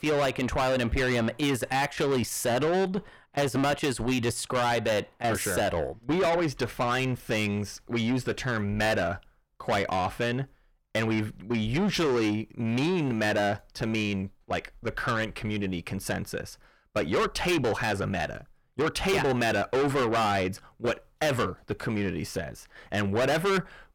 like in twilight imperium is actually settled as much as we describe it as sure. settled we always define things we use the term meta quite often and we we usually mean meta to mean like the current community consensus but your table has a meta your table yeah. meta overrides whatever the community says. And whatever